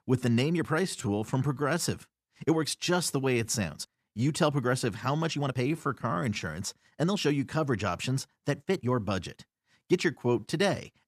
with the Name Your Price tool from Progressive. It works just the way it sounds. You tell Progressive how much you want to pay for car insurance, and they'll show you coverage options that fit your budget. Get your quote today